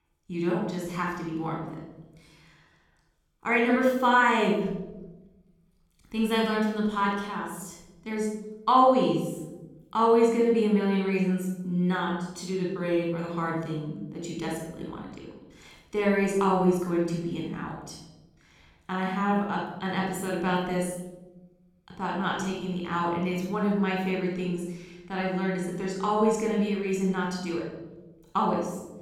You don't just have to be born with it. All right, number five. Things I've learned from the podcast: There's always, always going to be a million reasons not to do the brave or the hard thing that you desperately want to do. There is always going to be an out, and I have a, an episode about this about not taking the out and it's one of my favorite things that I've learned is that there's always going to be a reason not to do it always